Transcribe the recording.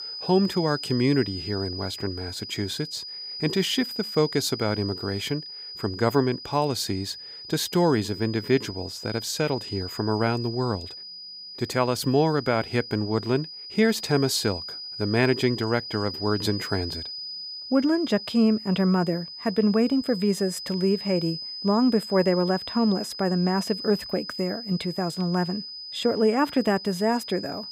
home to our community here in Western Massachusetts, and to shift the focus about immigration from government policies to stories of individuals that have settled here from around the world. To tell us more about Hip and Woodland, here's Tema Silk, the managing director of Words in Transit. Woodland, Jakim, and her mother had been waiting for visas to leave Haiti long before they were left homeless by the massive earthquake there in 2011. Shortly after that disaster, though,